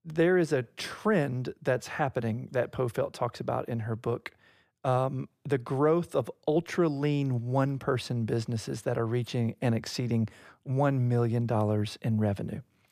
there is a trend that's happening that poe felt talks about in her book um, the growth of ultra lean one-person businesses that are reaching and exceeding $1 million in revenue.